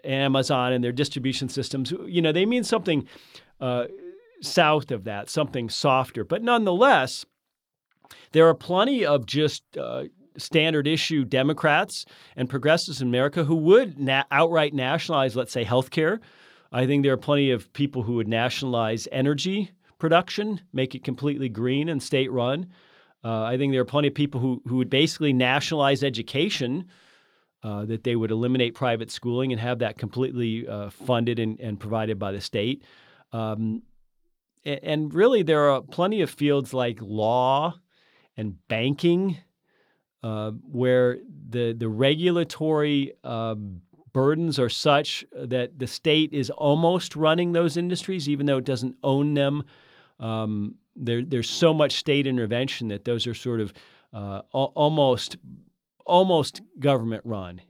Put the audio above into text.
amazon and their distribution systems you know they mean something uh, south of that something softer but nonetheless there are plenty of just uh, Standard issue Democrats and progressives in America who would na- outright nationalize, let's say, healthcare. I think there are plenty of people who would nationalize energy production, make it completely green and state run. Uh, I think there are plenty of people who, who would basically nationalize education, uh, that they would eliminate private schooling and have that completely uh, funded and, and provided by the state. Um, and, and really, there are plenty of fields like law and banking. Uh, where the the regulatory uh, burdens are such that the state is almost running those industries, even though it doesn't own them. Um, there, there's so much state intervention that those are sort of uh, al- almost almost government run